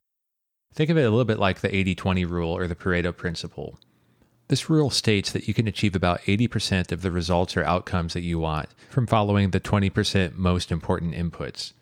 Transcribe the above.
Think of it a little bit like the 80-20 rule or the Pareto principle. This rule states that you can achieve about 80% of the results or outcomes that you want from following the 20% most important inputs.